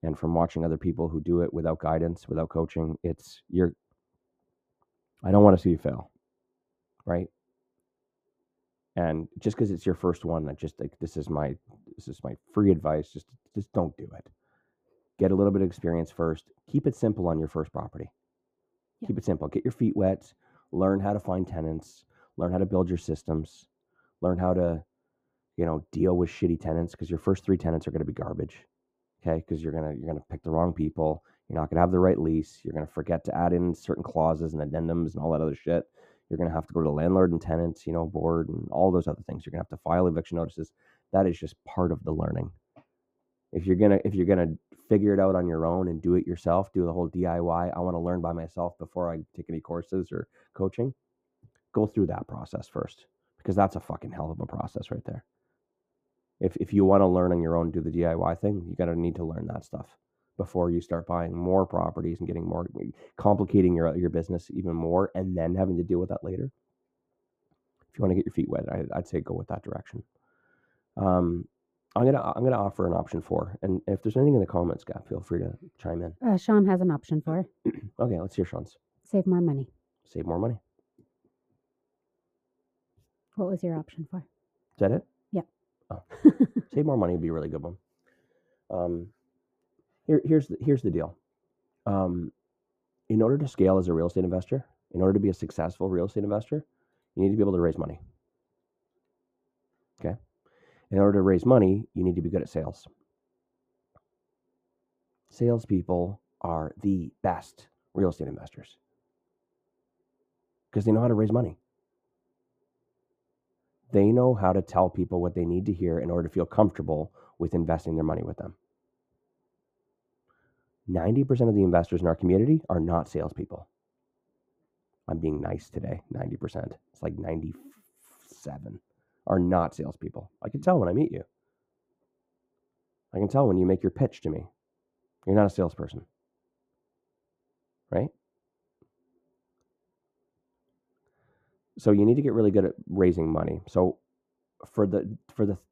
and from watching other people who do it without guidance, without coaching it's you I don't want to see you fail right and just cuz it's your first one I just like this is my this is my free advice just just don't do it get a little bit of experience first keep it simple on your first property yep. keep it simple get your feet wet learn how to find tenants learn how to build your systems learn how to you know deal with shitty tenants cuz your first 3 tenants are going to be garbage okay cuz you're going to you're going to pick the wrong people you're not going to have the right lease you're going to forget to add in certain clauses and addendums and all that other shit you're going to have to go to the landlord and tenants you know board and all those other things you're going to have to file eviction notices that is just part of the learning if you're going to if you're going to figure it out on your own and do it yourself do the whole DIY i want to learn by myself before i take any courses or coaching go through that process first because that's a fucking hell of a process right there if, if you want to learn on your own, do the DIY thing. You gotta need to learn that stuff before you start buying more properties and getting more complicating your your business even more, and then having to deal with that later. If you want to get your feet wet, I, I'd say go with that direction. Um, I'm gonna I'm gonna offer an option for, and if there's anything in the comments, Scott, feel free to chime in. Uh, Sean has an option for. okay, let's hear Sean's. Save more money. Save more money. What was your option for? Is that it? oh. Save more money would be a really good one. Um, here, here's, the, here's the deal. Um, in order to scale as a real estate investor, in order to be a successful real estate investor, you need to be able to raise money. Okay. In order to raise money, you need to be good at sales. Salespeople are the best real estate investors because they know how to raise money they know how to tell people what they need to hear in order to feel comfortable with investing their money with them 90% of the investors in our community are not salespeople i'm being nice today 90% it's like 97 are not salespeople i can tell when i meet you i can tell when you make your pitch to me you're not a salesperson right So you need to get really good at raising money. so for the for